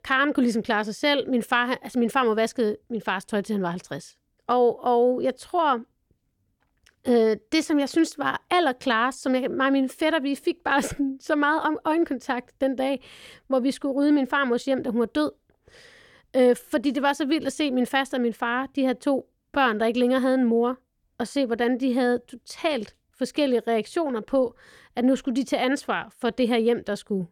Karen kunne ligesom klare sig selv. Min far, altså, min farmor vaskede min fars tøj, til han var 50. Og, og jeg tror, øh, det som jeg synes var allerklarest, som jeg, mig og mine fætter, vi fik bare sådan, så meget om øjenkontakt den dag, hvor vi skulle rydde min farmors hjem, da hun var død. Øh, fordi det var så vildt at se min faste og min far, de her to børn, der ikke længere havde en mor, og se, hvordan de havde totalt forskellige reaktioner på, at nu skulle de tage ansvar for det her hjem, der skulle